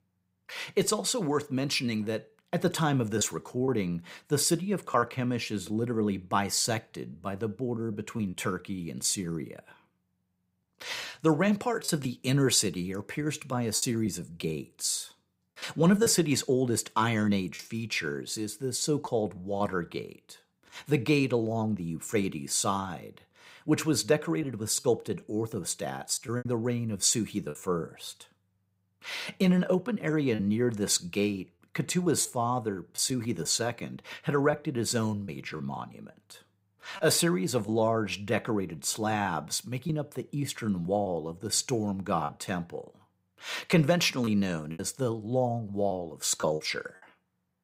It's also worth mentioning that, at the time of this recording, the city of Carchemish is literally bisected by the border between Turkey and Syria. The ramparts of the inner city are pierced by a series of gates. One of the city's oldest Iron Age features is the so called Water Gate, the gate along the Euphrates side, which was decorated with sculpted orthostats during the reign of Suhi I. In an open area near this gate, Ketua's father, Suhi II, had erected his own major monument. A series of large decorated slabs making up the eastern wall of the storm god temple, conventionally known as the long wall of sculpture.